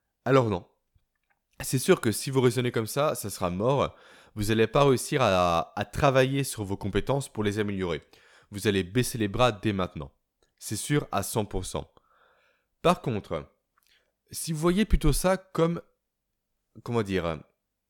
Alors non. C'est sûr que si vous raisonnez comme ça, ça sera mort. Vous n'allez pas réussir à, à travailler sur vos compétences pour les améliorer. Vous allez baisser les bras dès maintenant. C'est sûr à 100%. Par contre, si vous voyez plutôt ça comme, comment dire,